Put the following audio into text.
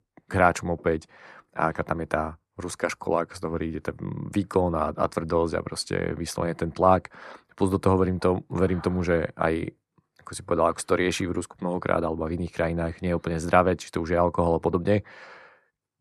k hráčom opäť, a aká tam je tá ruská škola, ako sa toho ten výkon a, a, tvrdosť a proste vyslovene ten tlak. Plus do toho verím, to, verím tomu, že aj ako si povedal, ako to rieši v Rusku mnohokrát alebo v iných krajinách, nie je úplne zdravé, či to už je alkohol a podobne.